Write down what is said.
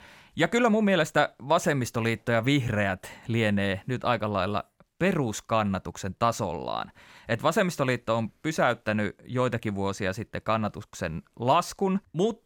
Ja kyllä mun mielestä vasemmistoliitto ja vihreät lienee nyt aika lailla peruskannatuksen tasollaan. Et vasemmistoliitto on pysäyttänyt joitakin vuosia sitten kannatuksen laskun,